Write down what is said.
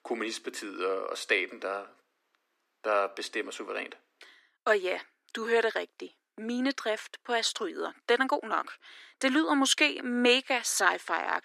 kommunistpartiet og, og staten, der der bestemmer suverænt. Og ja, du hørte rigtigt. Mine drift på Astryder, den er god nok. Det lyder måske mega